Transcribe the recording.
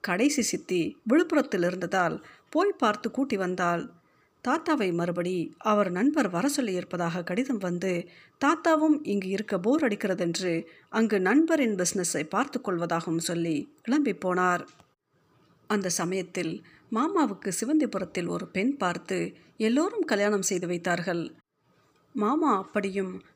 கடைசி சித்தி விழுப்புரத்தில் இருந்ததால் போய் பார்த்து கூட்டி வந்தால் தாத்தாவை மறுபடி அவர் நண்பர் வர சொல்லியிருப்பதாக கடிதம் வந்து தாத்தாவும் இங்கு இருக்க போர் அடிக்கிறதென்று அங்கு நண்பரின் பிஸ்னஸை பார்த்துக்கொள்வதாகவும் சொல்லி கிளம்பி போனார் அந்த சமயத்தில் மாமாவுக்கு சிவந்திபுரத்தில் ஒரு பெண் பார்த்து எல்லோரும் கல்யாணம் செய்து வைத்தார்கள் மாமா அப்படியும்